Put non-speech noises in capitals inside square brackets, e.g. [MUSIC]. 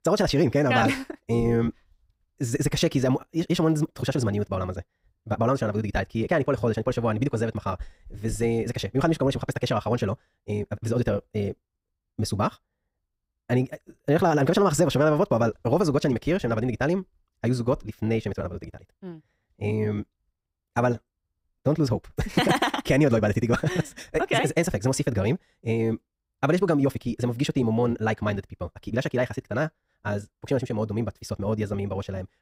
צרות של עשירים, כן, כן, אבל... [LAUGHS] 음, זה, זה קשה, כי זה, יש, יש המון זמת, תחושה של זמניות בעולם הזה. בעולם הזה של הנאבדות דיגיטלית, כי כן, אני פה לחודש, אני פה לשבוע, אני בדיוק עוזב את מחר, וזה קשה. במיוחד מישהו כמוני שמחפש את הקשר האחרון שלו, וזה עוד יותר מסובך. אני, אני הולך ל... אני מקווה שאני לא מאכזב שובר לבבות פה, אבל רוב הזוגות שאני מכיר שהם נאבדים דיגיטליים, היו זוגות לפני שהם יצאו לנאבדות דיגיטלית. Mm. אבל, don't lose hope. [LAUGHS] כי אני עוד לא איבדתי תיגווה. אוקיי. אין ספק, זה מוסיף אתגרים. אבל יש בו גם יופי, כי זה מפגיש אותי עם המון like-minded people. בגלל שהקהילה יחסית קטנה, אז פוגשים אנשים שהם מאוד דומים בתפיסות, מאוד יזמים בראש שלהם.